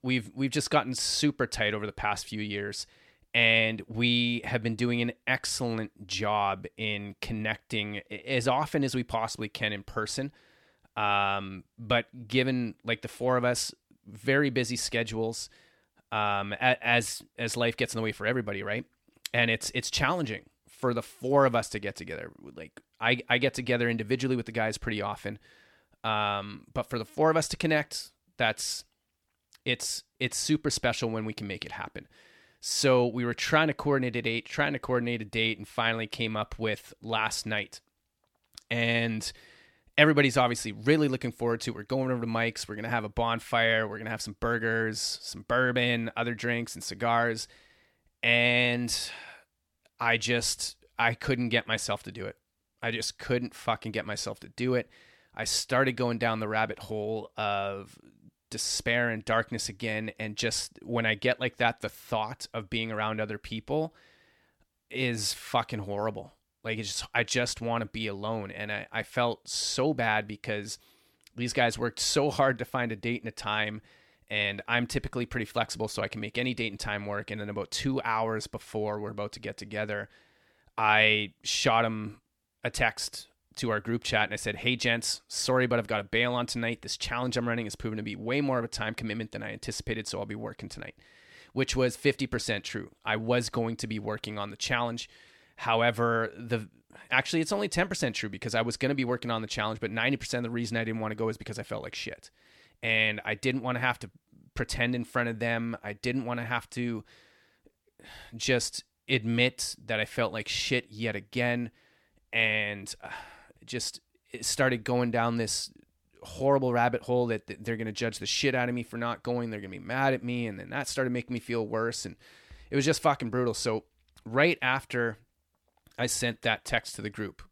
we've we've just gotten super tight over the past few years and we have been doing an excellent job in connecting as often as we possibly can in person um but given like the four of us very busy schedules um as as life gets in the way for everybody right and it's, it's challenging for the four of us to get together like i, I get together individually with the guys pretty often um, but for the four of us to connect that's it's it's super special when we can make it happen so we were trying to coordinate a date trying to coordinate a date and finally came up with last night and everybody's obviously really looking forward to it we're going over to mike's we're going to have a bonfire we're going to have some burgers some bourbon other drinks and cigars and i just i couldn't get myself to do it i just couldn't fucking get myself to do it i started going down the rabbit hole of despair and darkness again and just when i get like that the thought of being around other people is fucking horrible like it's just, i just want to be alone and I, I felt so bad because these guys worked so hard to find a date and a time and I'm typically pretty flexible, so I can make any date and time work. And then, about two hours before we're about to get together, I shot him a text to our group chat and I said, Hey, gents, sorry, but I've got a bail on tonight. This challenge I'm running has proven to be way more of a time commitment than I anticipated. So I'll be working tonight, which was 50% true. I was going to be working on the challenge. However, the, Actually, it's only 10% true because I was going to be working on the challenge, but 90% of the reason I didn't want to go is because I felt like shit. And I didn't want to have to pretend in front of them. I didn't want to have to just admit that I felt like shit yet again. And uh, it just started going down this horrible rabbit hole that they're going to judge the shit out of me for not going. They're going to be mad at me. And then that started making me feel worse. And it was just fucking brutal. So, right after. I sent that text to the group